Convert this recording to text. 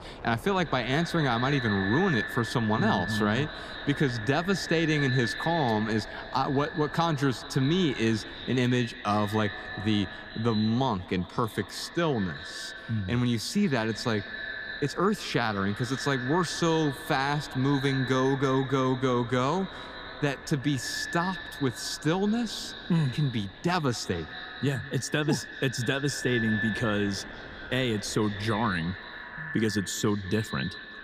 and i feel like by answering i might even ruin it for someone else mm-hmm. right because devastating in his calm is uh, what, what conjures to me is an image of like the the monk in perfect stillness mm-hmm. and when you see that it's like it's earth shattering because it's like we're so fast moving go go go go go that to be stopped with stillness mm. can be devastating. Yeah, it's, de- it's devastating because a it's so jarring because it's so different,